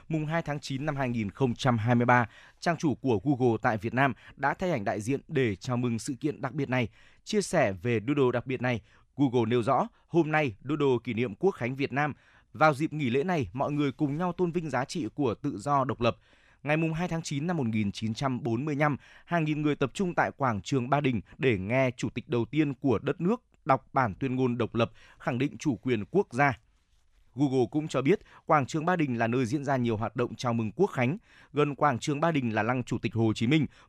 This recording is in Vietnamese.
mùng 2 tháng 9 năm 2023, trang chủ của Google tại Việt Nam đã thay ảnh đại diện để chào mừng sự kiện đặc biệt này, chia sẻ về đô đồ đặc biệt này. Google nêu rõ, hôm nay đô đồ kỷ niệm Quốc khánh Việt Nam, vào dịp nghỉ lễ này, mọi người cùng nhau tôn vinh giá trị của tự do độc lập. Ngày mùng 2 tháng 9 năm 1945, hàng nghìn người tập trung tại quảng trường Ba Đình để nghe chủ tịch đầu tiên của đất nước đọc bản tuyên ngôn độc lập khẳng định chủ quyền quốc gia. Google cũng cho biết Quảng trường Ba Đình là nơi diễn ra nhiều hoạt động chào mừng quốc khánh. Gần Quảng trường Ba Đình là lăng chủ tịch Hồ Chí Minh,